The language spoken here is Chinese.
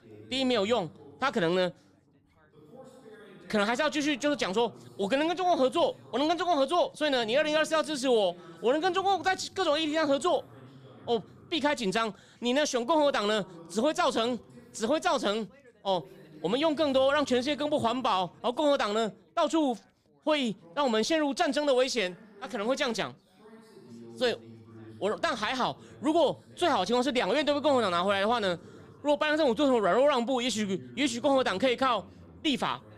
？第一没有用，他可能呢。可能还是要继续，就是讲说，我可能跟中共合作，我能跟中共合作，所以呢，你二零二四要支持我，我能跟中共在各种议题上合作，哦，避开紧张。你呢选共和党呢，只会造成，只会造成，哦，我们用更多，让全世界更不环保。然后共和党呢，到处会让我们陷入战争的危险。他、啊、可能会这样讲。所以，我但还好，如果最好的情况是两个月都被共和党拿回来的话呢，如果拜登政府做什么软弱让步，也许，也许共和党可以靠立法。